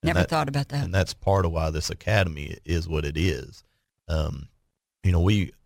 Never that, thought about that. And that's part of why this academy is what it is. Um, you know, we